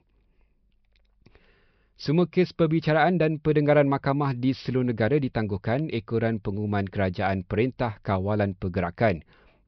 Semua kes perbicaraan dan pendengaran mahkamah di seluruh negara ditangguhkan ekoran pengumuman kerajaan Perintah Kawalan Pergerakan.